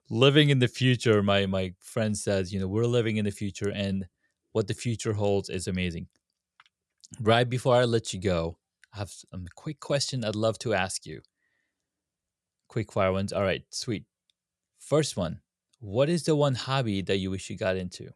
living in the future. My, my friend says, you know, we're living in the future and what the future holds is amazing. Right before I let you go, I have a quick question I'd love to ask you. Quick fire ones, all right, sweet. First one, what is the one hobby that you wish you got into?